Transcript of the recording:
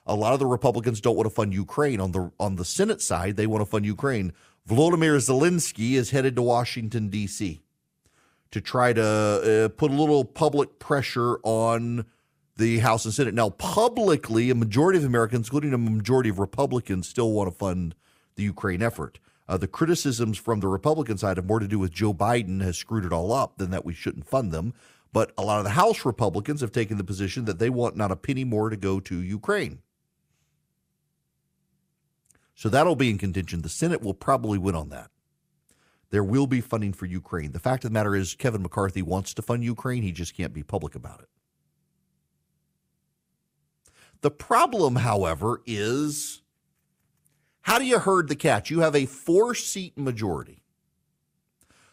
A lot of the Republicans don't want to fund Ukraine on the on the Senate side. They want to fund Ukraine. Volodymyr Zelensky is headed to Washington D.C. to try to uh, put a little public pressure on the House and Senate. Now, publicly, a majority of Americans, including a majority of Republicans, still want to fund. The Ukraine effort. Uh, the criticisms from the Republican side have more to do with Joe Biden has screwed it all up than that we shouldn't fund them. But a lot of the House Republicans have taken the position that they want not a penny more to go to Ukraine. So that'll be in contention. The Senate will probably win on that. There will be funding for Ukraine. The fact of the matter is, Kevin McCarthy wants to fund Ukraine. He just can't be public about it. The problem, however, is. How do you herd the catch? You have a four seat majority.